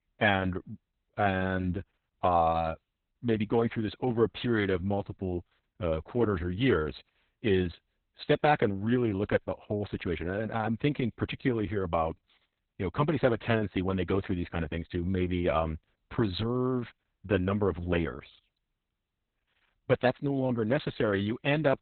and and. Uh, Maybe going through this over a period of multiple uh, quarters or years is step back and really look at the whole situation. And I'm thinking particularly here about you know companies have a tendency when they go through these kind of things to maybe um, preserve the number of layers, but that's no longer necessary. You end up